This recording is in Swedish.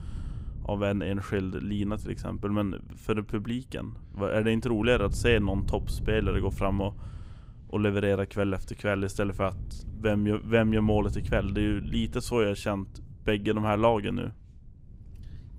Av en enskild lina till exempel. Men för den publiken, är det inte roligare att se någon toppspelare gå fram och och leverera kväll efter kväll istället för att vem gör, vem gör målet ikväll? Det är ju lite så jag har känt Bägge de här lagen nu